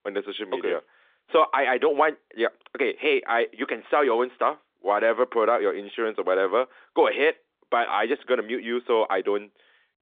on the social media okay. so i i don't want yeah okay hey i you can sell your own stuff whatever product your insurance or whatever go ahead but i just gonna mute you so i don't